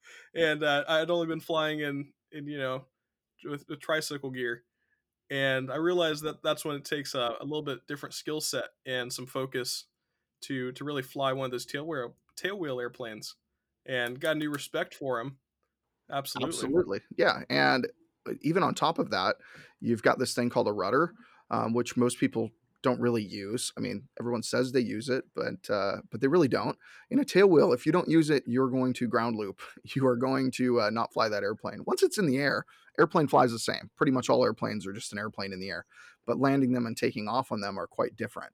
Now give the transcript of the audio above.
and uh, I had only been flying in, in you know, with a tricycle gear. And I realized that that's when it takes a, a little bit different skill set and some focus to to really fly one of those tailwheel tail airplanes and got a new respect for them. Absolutely. Absolutely. Yeah. And yeah. even on top of that, you've got this thing called a rudder, um, which most people, don't really use i mean everyone says they use it but uh but they really don't in a tailwheel if you don't use it you're going to ground loop you are going to uh, not fly that airplane once it's in the air airplane flies the same pretty much all airplanes are just an airplane in the air but landing them and taking off on them are quite